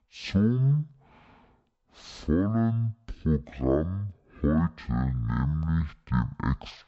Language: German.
Zum vollen Programm heute, nämlich dem